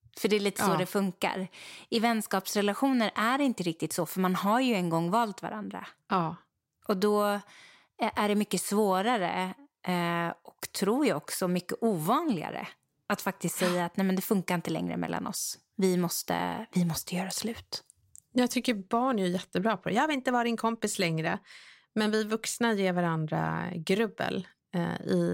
För det är lite ja. så det funkar. I vänskapsrelationer är det inte riktigt så. För man har ju en gång valt varandra. Ja. Och då är det mycket svårare och tror jag också mycket ovanligare att faktiskt säga att nej, men det funkar inte längre mellan oss. Vi måste, vi måste göra slut. Jag tycker barn är jättebra på det. Jag vill inte vara din kompis längre. Men vi vuxna ger varandra grubbel i